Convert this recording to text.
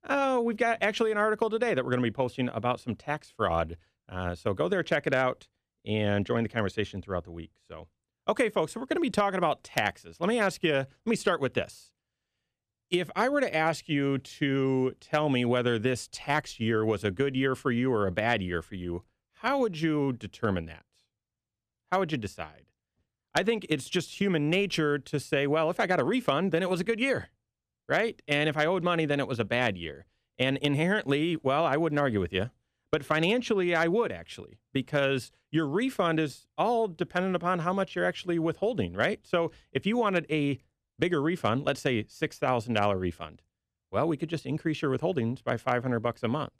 oh uh, we've got actually an article today that we're going to be posting about some tax fraud uh, so go there check it out and join the conversation throughout the week so okay folks so we're going to be talking about taxes let me ask you let me start with this if i were to ask you to tell me whether this tax year was a good year for you or a bad year for you how would you determine that how would you decide I think it's just human nature to say, well, if I got a refund, then it was a good year, right? And if I owed money, then it was a bad year. And inherently, well, I wouldn't argue with you, but financially I would actually because your refund is all dependent upon how much you're actually withholding, right? So if you wanted a bigger refund, let's say $6,000 refund, well, we could just increase your withholdings by 500 bucks a